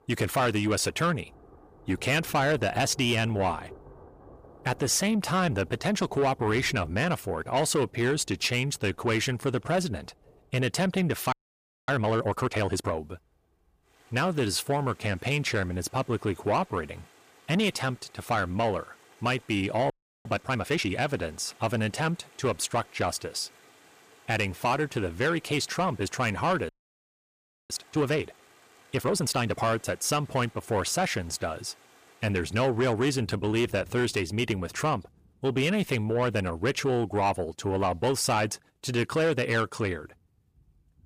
You can fire the U.S. Attorney. You can't fire the SDNY. At the same time, the potential cooperation of Manafort also appears to change the equation for the president in attempting to fire Mueller or curtail his probe. Now that his former campaign chairman is publicly cooperating, any attempt to fire Mueller. Might be all but prima facie evidence of an attempt to obstruct justice, adding fodder to the very case Trump is trying hardest to evade. If Rosenstein departs at some point before Sessions does, and there's no real reason to believe that Thursday's meeting with Trump will be anything more than a ritual grovel to allow both sides to declare the air cleared,